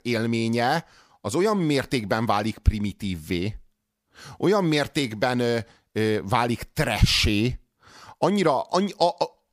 az olyan mértékben válik primitívvé, olyan mértékben válik tresé, annyira. Annyi, a, a,